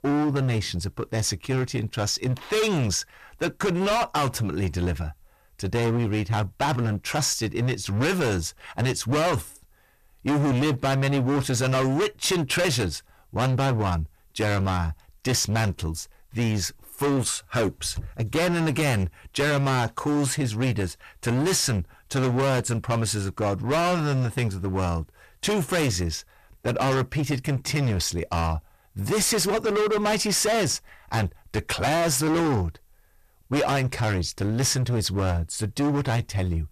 all the nations have put their security and trust in things that could not ultimately deliver. Today, we read how Babylon trusted in its rivers and its wealth. You who live by many waters and are rich in treasures. One by one, Jeremiah dismantles these false hopes. Again and again, Jeremiah calls his readers to listen to the words and promises of God rather than the things of the world. Two phrases that are repeated continuously are This is what the Lord Almighty says, and declares the Lord. We are encouraged to listen to his words, to do what I tell you,